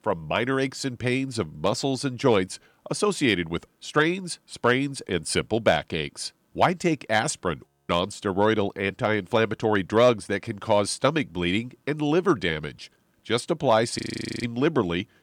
from minor aches and pains of muscles and joints associated with strains, sprains, and simple backaches. Why take aspirin non-steroidal anti-inflammatory drugs that can cause stomach bleeding and liver damage? Just apply CM Cream liberally.